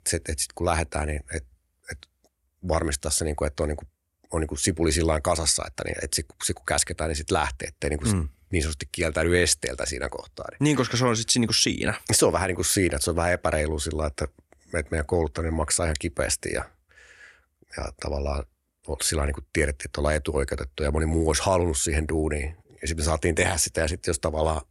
sitten et sit kun lähdetään, niin et, varmistaa se, että on, on, sipuli sillä lailla kasassa, että, että, se, että, kun, käsketään, niin sitten lähtee, ettei niin, mm. niin sanotusti kieltä esteeltä siinä kohtaa. Niin, koska se on sitten niin siinä. Se on vähän niin kuin siinä, että se on vähän epäreilu sillä että että meidän kouluttaminen maksaa ihan kipeästi ja, ja tavallaan sillä tiedettiin, että ollaan etuoikeutettu ja moni muu olisi halunnut siihen duuniin. Ja sitten me saatiin tehdä sitä ja sitten jos tavallaan